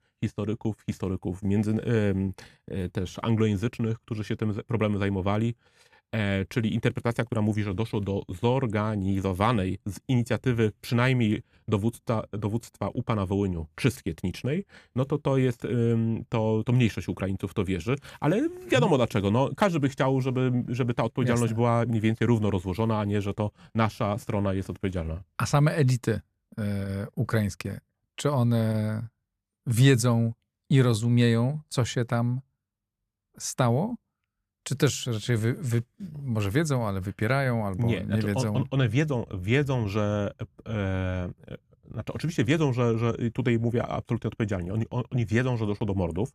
Historyków, historyków między e, e, też anglojęzycznych, którzy się tym z, problemem zajmowali. E, czyli interpretacja, która mówi, że doszło do zorganizowanej z inicjatywy, przynajmniej dowódca, dowództwa dowództwa u pana czystki etnicznej, no to to jest. E, to, to mniejszość Ukraińców to wierzy, ale wiadomo hmm. dlaczego. No, każdy by chciał, żeby, żeby ta odpowiedzialność Jestem. była mniej więcej równo rozłożona, a nie, że to nasza strona jest odpowiedzialna. A same edity y, ukraińskie, czy one. Wiedzą i rozumieją, co się tam stało? Czy też raczej może wiedzą, ale wypierają, albo nie, nie znaczy wiedzą. On, on, one wiedzą, wiedzą że. E, znaczy oczywiście wiedzą, że, że. Tutaj mówię absolutnie odpowiedzialnie. Oni, on, oni wiedzą, że doszło do mordów